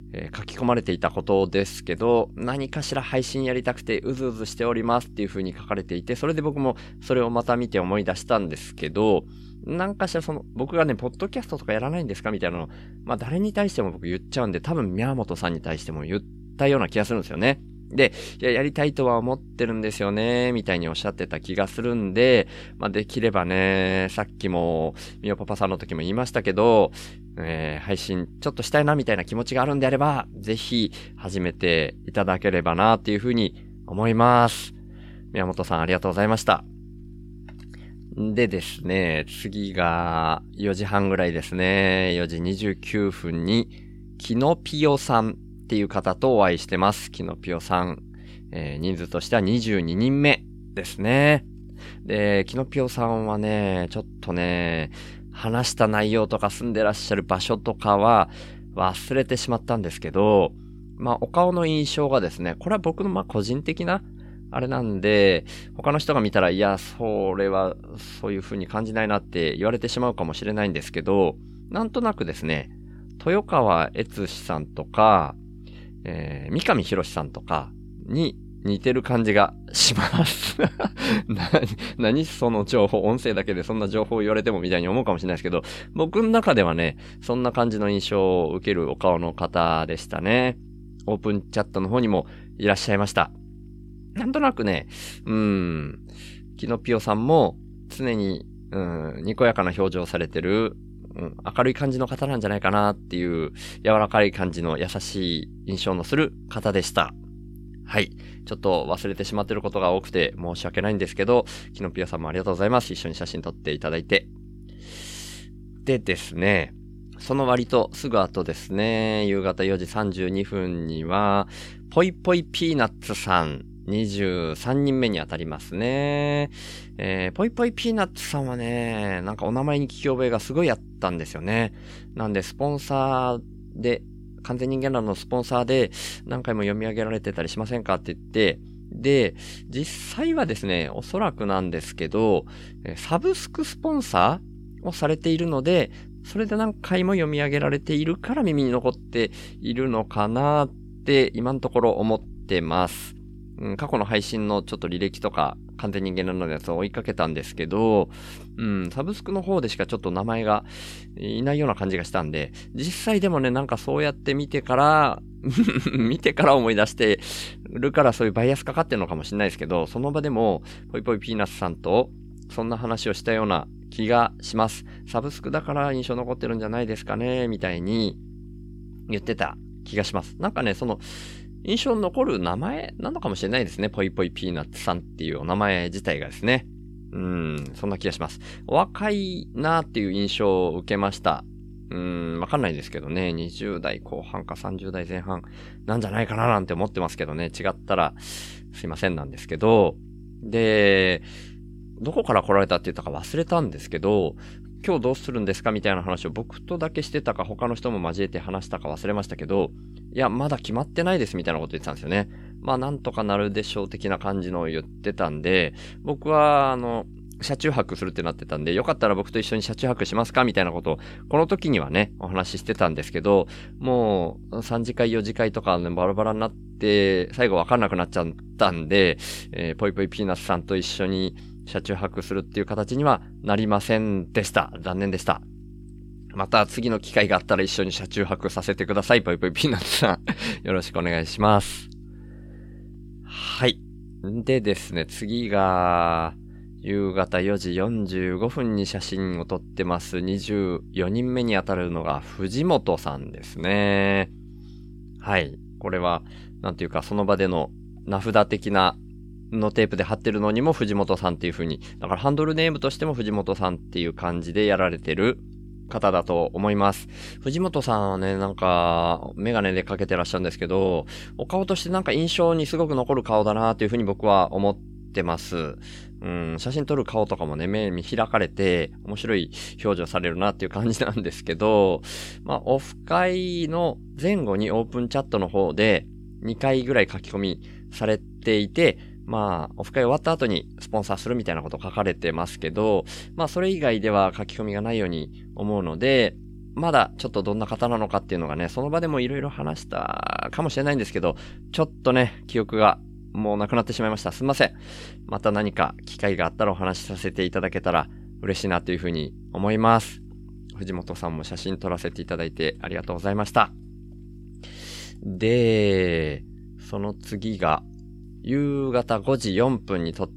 えー、書き込まれていたことですけど、何かしら配信やりたくてうずうずしておりますっていうふうに書かれていて、それで僕もそれをまた見て思い出したんですけど、何かしらその、僕がね、ポッドキャストとかやらないんですかみたいなの、まあ誰に対しても僕言っちゃうんで、多分宮本さんに対しても言ったような気がするんですよね。で、いや,やりたいとは思ってるんですよね、みたいにおっしゃってた気がするんで、まあできればね、さっきも、ミオパパさんの時も言いましたけど、えー、配信、ちょっとしたいな、みたいな気持ちがあるんであれば、ぜひ、始めていただければな、っていうふうに、思います。宮本さん、ありがとうございました。でですね、次が、4時半ぐらいですね、4時29分に、キノピオさん、っていう方とお会いしてます。キノピオさん、えー、人数としては22人目、ですね。で、キノピオさんはね、ちょっとね、話した内容とか住んでらっしゃる場所とかは忘れてしまったんですけど、まあお顔の印象がですね、これは僕のまあ個人的なあれなんで、他の人が見たらいや、それはそういうふうに感じないなって言われてしまうかもしれないんですけど、なんとなくですね、豊川悦司さんとか、えー、三上博史さんとかに、似てる感じがします な。何その情報、音声だけでそんな情報を言われてもみたいに思うかもしれないですけど、僕の中ではね、そんな感じの印象を受けるお顔の方でしたね。オープンチャットの方にもいらっしゃいました。なんとなくね、うん、キノピオさんも常に、うん、にこやかな表情をされてる、うん、明るい感じの方なんじゃないかなっていう、柔らかい感じの優しい印象のする方でした。はい。ちょっと忘れてしまっていることが多くて申し訳ないんですけど、キノピアさんもありがとうございます。一緒に写真撮っていただいて。でですね、その割とすぐ後ですね、夕方4時32分には、ポイポイピーナッツさん、23人目に当たりますね。えー、ポイポイピーナッツさんはね、なんかお名前に聞き覚えがすごいあったんですよね。なんで、スポンサーで、完全人間欄のスポンサーで何回も読み上げられてたりしませんかって言って、で、実際はですね、おそらくなんですけど、サブスクスポンサーをされているので、それで何回も読み上げられているから耳に残っているのかなって今のところ思ってます、うん。過去の配信のちょっと履歴とか、完全に人間なのでで追いかけけたんですけど、うん、サブスクの方でしかちょっと名前がいないような感じがしたんで実際でもねなんかそうやって見てから 見てから思い出してるからそういうバイアスかかってるのかもしれないですけどその場でもポイポイピーナスさんとそんな話をしたような気がしますサブスクだから印象残ってるんじゃないですかねみたいに言ってた気がしますなんかねその印象に残る名前なのかもしれないですね。ポイポイピーナッツさんっていうお名前自体がですね。うん、そんな気がします。お若いなーっていう印象を受けました。うん、わかんないですけどね。20代後半か30代前半なんじゃないかななんて思ってますけどね。違ったらすいませんなんですけど。で、どこから来られたって言ったか忘れたんですけど、今日どうするんですかみたいな話を僕とだけしてたか、他の人も交えて話したか忘れましたけど、いや、まだ決まってないです、みたいなこと言ってたんですよね。まあ、なんとかなるでしょう、的な感じのを言ってたんで、僕は、あの、車中泊するってなってたんで、よかったら僕と一緒に車中泊しますかみたいなことを、この時にはね、お話ししてたんですけど、もう、3次会、4次会とか、バラバラになって、最後わかんなくなっちゃったんで、えー、ぽいぽいピーナツさんと一緒に、車中泊するっていう形にはなりませんでした。残念でした。また次の機会があったら一緒に車中泊させてください。ぽいぽいピーナッツさん。よろしくお願いします。はい。でですね、次が、夕方4時45分に写真を撮ってます。24人目に当たるのが藤本さんですね。はい。これは、なんていうか、その場での名札的なのテープで貼ってるのにも藤本さんっていう風に、だからハンドルネームとしても藤本さんっていう感じでやられてる方だと思います。藤本さんはね、なんか、メガネでかけてらっしゃるんですけど、お顔としてなんか印象にすごく残る顔だなっていう風に僕は思ってます。写真撮る顔とかもね、目に開かれて面白い表情されるなっていう感じなんですけど、まあ、オフ会の前後にオープンチャットの方で2回ぐらい書き込みされていて、まあ、おフ会終わった後にスポンサーするみたいなこと書かれてますけど、まあ、それ以外では書き込みがないように思うので、まだちょっとどんな方なのかっていうのがね、その場でもいろいろ話したかもしれないんですけど、ちょっとね、記憶がもうなくなってしまいました。すみません。また何か機会があったらお話しさせていただけたら嬉しいなというふうに思います。藤本さんも写真撮らせていただいてありがとうございました。で、その次が、夕方5時4分に撮っ